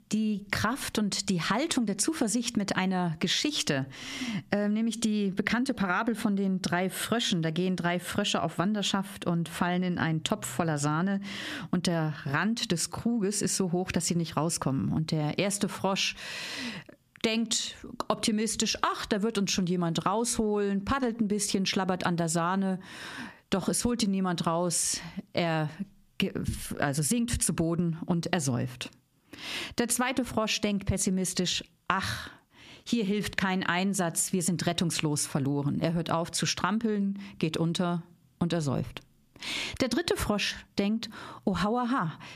die Kraft und die Haltung der Zuversicht mit einer Geschichte, ähm, nämlich die bekannte Parabel von den drei Fröschen. Da gehen drei Frösche auf Wanderschaft und fallen in einen Topf voller Sahne. Und der Rand des Kruges ist so hoch, dass sie nicht rauskommen. Und der erste Frosch denkt optimistisch, ach, da wird uns schon jemand rausholen, paddelt ein bisschen, schlabbert an der Sahne. Doch es holt ihn niemand raus. Er also sinkt zu Boden und ersäuft. Der zweite Frosch denkt pessimistisch, ach, hier hilft kein Einsatz, wir sind rettungslos verloren. Er hört auf zu strampeln, geht unter und ersäuft. Der dritte Frosch denkt, oh hauaha,